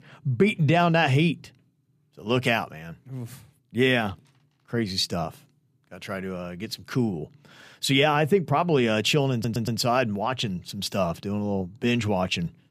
beating down that heat. So look out, man. Oof. Yeah, crazy stuff. Gotta try to uh, get some cool. So yeah, I think probably uh, chilling inside and watching some stuff, doing a little binge watching